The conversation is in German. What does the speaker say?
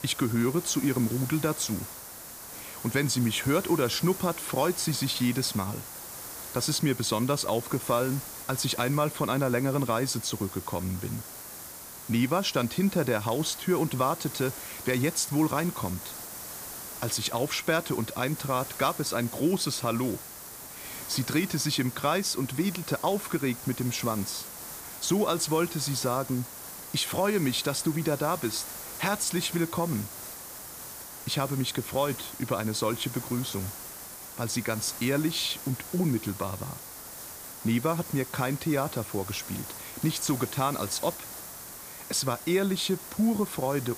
Ich gehöre zu ihrem Rudel dazu. Und wenn sie mich hört oder schnuppert, freut sie sich jedes Mal. Das ist mir besonders aufgefallen, als ich einmal von einer längeren Reise zurückgekommen bin. Neva stand hinter der Haustür und wartete, wer jetzt wohl reinkommt. Als ich aufsperrte und eintrat, gab es ein großes Hallo. Sie drehte sich im Kreis und wedelte aufgeregt mit dem Schwanz, so als wollte sie sagen, ich freue mich, dass du wieder da bist. Herzlich willkommen. Ich habe mich gefreut über eine solche Begrüßung, weil sie ganz ehrlich und unmittelbar war. Neva hat mir kein Theater vorgespielt, nicht so getan, als ob... Es war ehrliche, pure Freude